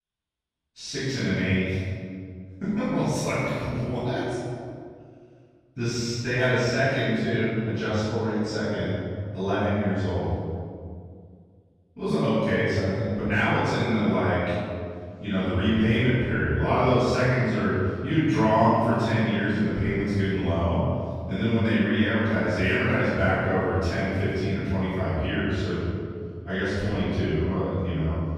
six and an eighth i was like what this they had a second too. adjustable rate second 11 years old It was an okay second but now it's in the like you know the repayment period a lot of those seconds are you draw them for 10 years and the payments good and low and then when they re-amortize they amortize back over 10 15 or 25 years so i guess 22 you know